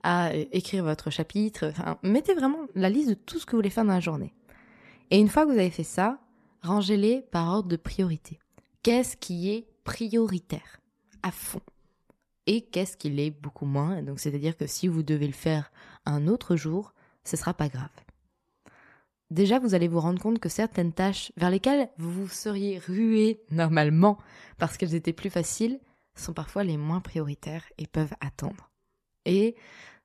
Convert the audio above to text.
à écrire votre chapitre. Enfin, mettez vraiment la liste de tout ce que vous voulez faire dans la journée. Et une fois que vous avez fait ça, rangez-les par ordre de priorité. Qu'est-ce qui est prioritaire à fond Et qu'est-ce qui l'est beaucoup moins donc, C'est-à-dire que si vous devez le faire un autre jour, ce ne sera pas grave. Déjà, vous allez vous rendre compte que certaines tâches vers lesquelles vous, vous seriez rué normalement parce qu'elles étaient plus faciles sont parfois les moins prioritaires et peuvent attendre. Et